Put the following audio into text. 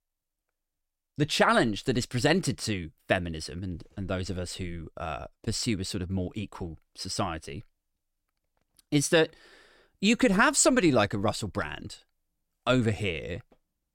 the challenge that is presented to feminism and, and those of us who uh, pursue a sort of more equal society is that you could have somebody like a Russell Brand over here